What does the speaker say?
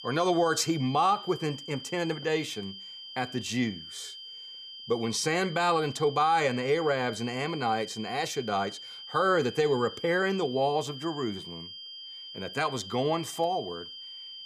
or in other words he mocked with intimidation at the jews but when sanballat and tobiah and the arabs and the ammonites and the ashdodites heard that they were repairing the walls of jerusalem and that that was going forward